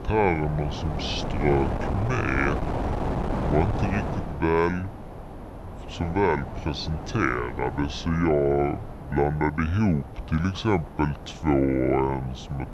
som strök med var inte riktigt väl så väl presenterade så jag blandade ihop till exempel två en som